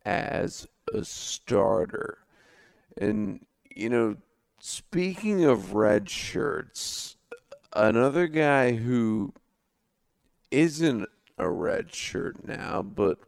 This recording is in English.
as a starter. And you know, speaking of red shirts Another guy who isn't a redshirt now, but